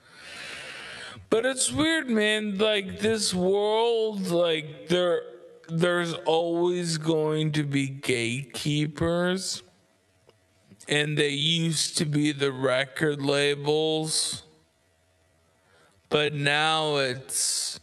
but it's weird man like this world like there, there's always going to be gatekeepers and they used to be the record labels but now it's